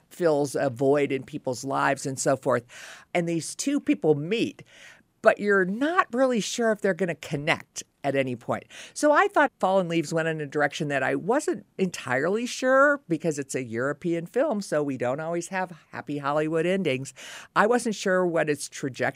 fills a void in people's lives and so forth and these two people meet but you're not really sure if they're gonna connect at any point so i thought fallen leaves went in a direction that i wasn't entirely sure because it's a european film so we don't always have happy hollywood endings i wasn't sure what its